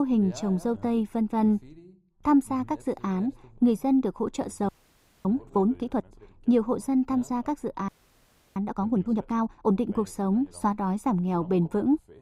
hình trồng dâu tây vân vân. Tham gia các dự án, người dân được hỗ trợ giống, vốn, kỹ thuật. Nhiều hộ dân tham gia các dự án đã có nguồn thu nhập cao, ổn định cuộc sống, xóa đói giảm nghèo bền vững,